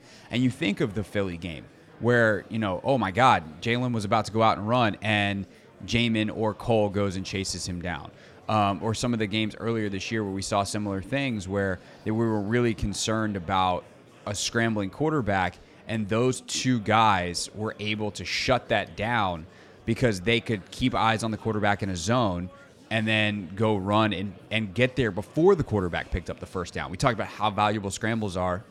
And you think of the Philly game where, you know, oh my God, Jalen was about to go out and run and Jamin or Cole goes and chases him down. Um, or some of the games earlier this year where we saw similar things where they, we were really concerned about a scrambling quarterback. And those two guys were able to shut that down because they could keep eyes on the quarterback in a zone and then go run and, and get there before the quarterback picked up the first down. We talked about how valuable scrambles are